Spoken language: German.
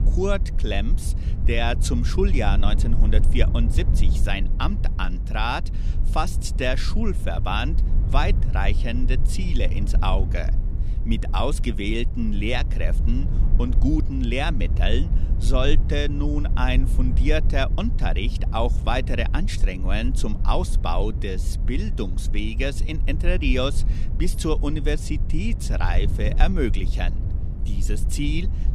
Kurt Klems, der zum Schuljahr 1974 sein Amt antrat, fasst der Schulverband weitreichende Ziele ins Auge. Mit ausgewählten Lehrkräften und guten Lehrmitteln sollte nun ein fundierter Unterricht auch weitere Anstrengungen zum Ausbau des Bildungsweges in Entre Rios bis zur Universitätsreife ermöglichen. Dieses Ziel